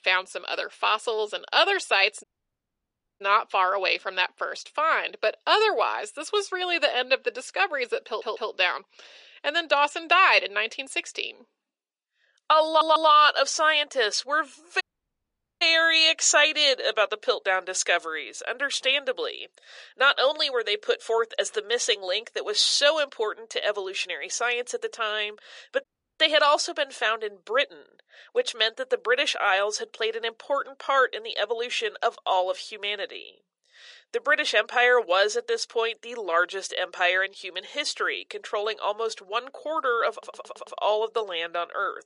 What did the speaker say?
found some other fossils and other sites not far away from that first find but otherwise this was really the end of the discoveries at piltdown and then dawson died in 1916 a lot of scientists were very excited about the Piltdown discoveries, understandably. Not only were they put forth as the missing link that was so important to evolutionary science at the time, but they had also been found in Britain, which meant that the British Isles had played an important part in the evolution of all of humanity. The British Empire was at this point the largest empire in human history, controlling almost one quarter of all of the land on